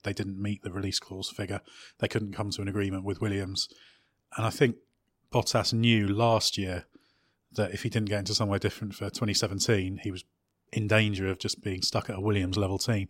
they didn't meet the release clause figure they couldn't come to an agreement with williams and i think bottas knew last year that if he didn't get into somewhere different for 2017 he was in danger of just being stuck at a williams level team